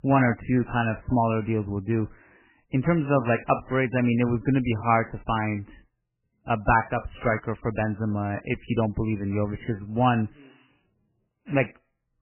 One or two kind of smaller deals we'll do. In terms of like upgrades, I mean it was gonna be hard to find a backup striker for Benzema if you don't believe in Jovic, because one like